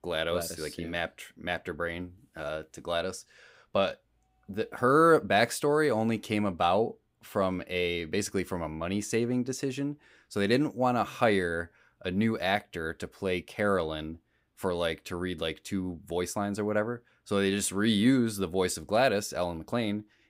GLaDOS. Gladys, like yeah. he mapped mapped her brain uh to GLaDOS. But the her backstory only came about from a basically from a money saving decision, so they didn't want to hire a new actor to play Carolyn for like to read like two voice lines or whatever. So they just reused the voice of Gladys Ellen McLean,